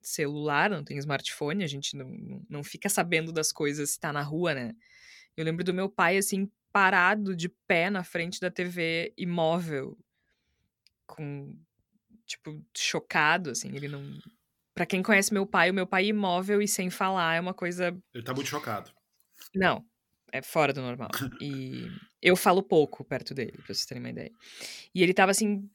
celular, não tem smartphone, a gente não, não fica sabendo das coisas se tá na rua, né? Eu lembro do meu pai, assim parado de pé na frente da TV, imóvel. Com... Tipo, chocado, assim. Ele não... Para quem conhece meu pai, o meu pai é imóvel e sem falar. É uma coisa... Ele tá muito chocado. Não. É fora do normal. e... Eu falo pouco perto dele, pra vocês terem uma ideia. E ele tava, assim,